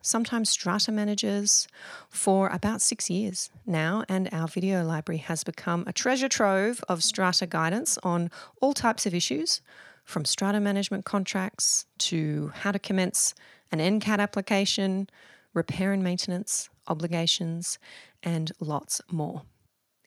sometimes strata managers for about 6 years now and our video library has become a treasure trove of strata guidance on all types of issues from strata management contracts to how to commence an NCAT application, repair and maintenance obligations, and lots more.